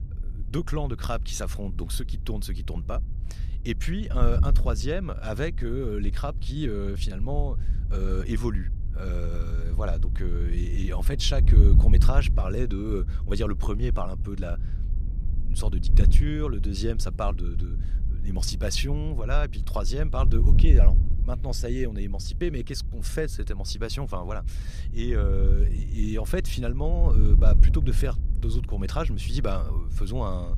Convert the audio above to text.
deux clans de crabes qui s'affrontent, donc ceux qui tournent, ceux qui tournent pas et puis un, un troisième avec euh, les craps qui euh, finalement euh, évoluent euh, voilà donc, euh, et, et en fait chaque court métrage parlait de, on va dire le premier parle un peu de la une sorte de dictature, le deuxième ça parle de, de, de l'émancipation, voilà et puis le troisième parle de ok alors maintenant ça y est on est émancipé mais qu'est-ce qu'on fait de cette émancipation enfin voilà et, euh, et, et en fait finalement euh, bah, plutôt que de faire deux autres courts métrages je me suis dit bah, faisons un,